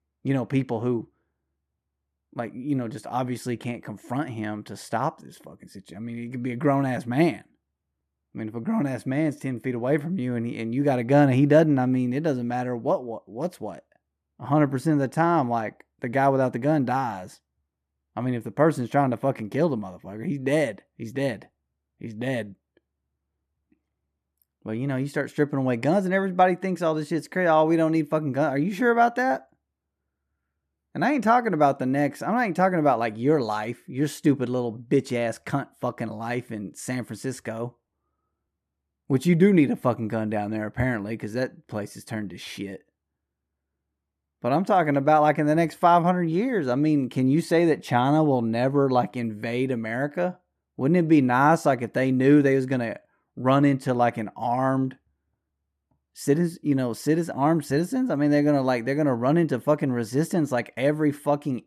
you know, people who, like, you know, just obviously can't confront him to stop this fucking situation. I mean, he could be a grown ass man. I mean, if a grown ass man's ten feet away from you and he, and you got a gun and he doesn't, I mean, it doesn't matter what what what's what. hundred percent of the time, like the guy without the gun dies i mean if the person's trying to fucking kill the motherfucker he's dead. he's dead he's dead well you know you start stripping away guns and everybody thinks all this shit's crazy oh we don't need fucking guns are you sure about that and i ain't talking about the next i'm not even talking about like your life your stupid little bitch ass cunt fucking life in san francisco which you do need a fucking gun down there apparently cause that place is turned to shit. But I'm talking about like in the next 500 years. I mean, can you say that China will never like invade America? Wouldn't it be nice? Like, if they knew they was going to run into like an armed citizen, you know, citizen, armed citizens. I mean, they're going to like, they're going to run into fucking resistance like every fucking